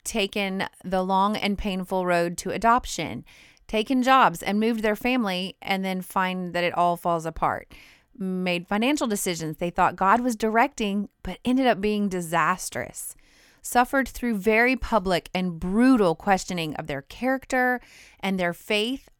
taken the long and painful road to adoption, taken jobs and moved their family and then find that it all falls apart. Made financial decisions they thought God was directing, but ended up being disastrous. Suffered through very public and brutal questioning of their character and their faith